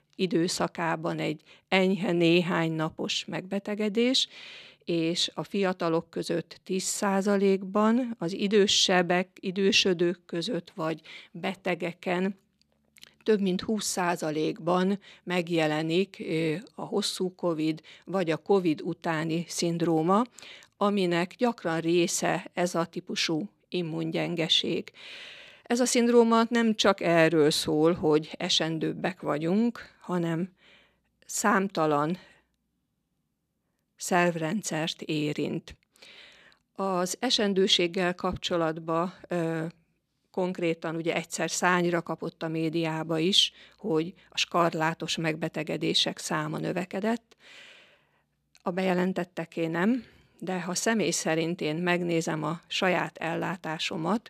időszakában egy enyhe néhány napos megbetegedés, és a fiatalok között 10%-ban, az idősebbek, idősödők között vagy betegeken több mint 20%-ban megjelenik a hosszú COVID vagy a COVID utáni szindróma, aminek gyakran része ez a típusú immungyengeség. Ez a szindróma nem csak erről szól, hogy esendőbbek vagyunk, hanem számtalan szervrendszert érint. Az esendőséggel kapcsolatban konkrétan ugye egyszer szányra kapott a médiába is, hogy a skarlátos megbetegedések száma növekedett. A bejelentetteké nem de ha személy szerint én megnézem a saját ellátásomat,